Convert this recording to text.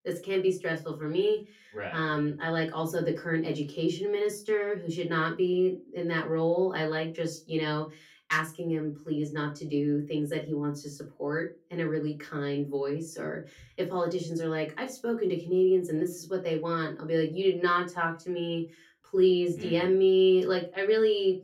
This can't be stressful for me. Right. Um, I like also the current education minister who should not be in that role. I like just, you know asking him, please not to do things that he wants to support in a really kind voice. or if politicians are like, "I've spoken to Canadians and this is what they want, I'll be like, "You did not talk to me, please DM mm. me." Like I really